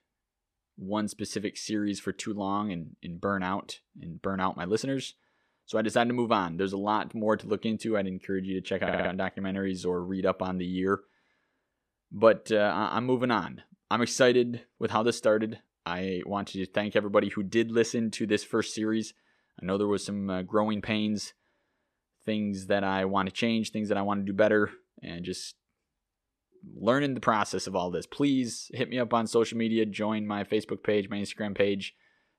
one specific series for too long and, and burn out and burn out my listeners. So I decided to move on. There's a lot more to look into. I'd encourage you to check out documentaries or read up on the year. but uh, I'm moving on. I'm excited with how this started. I want to thank everybody who did listen to this first series. I know there was some uh, growing pains, things that I want to change, things that I want to do better, and just learn in the process of all this. Please hit me up on social media, join my Facebook page, my Instagram page,